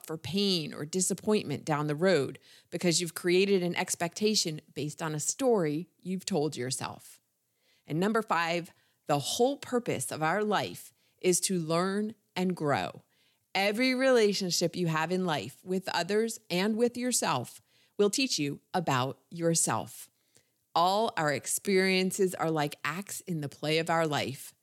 for pain or disappointment down the road because you've created an expectation based on a story you've told yourself. And number five, the whole purpose of our life is to learn and grow. Every relationship you have in life with others and with yourself will teach you about yourself. All our experiences are like acts in the play of our life,